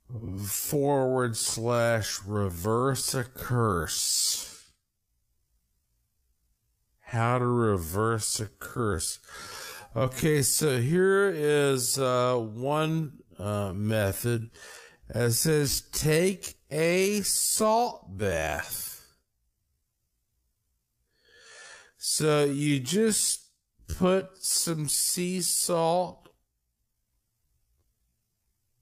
forward slash reverse a curse. How to reverse a curse. Okay. So here is, uh, one, uh, method that says take a salt bath. So you just put some sea salt,